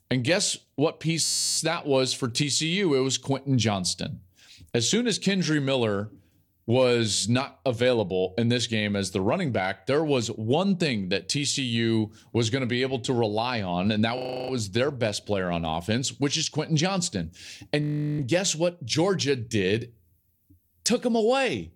And guess what piece that was for TCU? It was Quentin Johnston. As soon as Kendry Miller was not available in this game as the running back. There was one thing that TCU was going to be able to rely on, and that was their best player on offense, which is Quentin Johnston. And guess what? Georgia did, took him away.